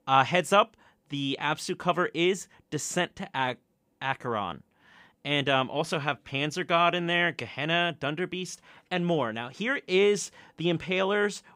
Uh, heads up the Absu cover is Descent to a- Acheron. And um also have Panzer God in there, Gehenna, Dunderbeast, and more. Now here is the impalers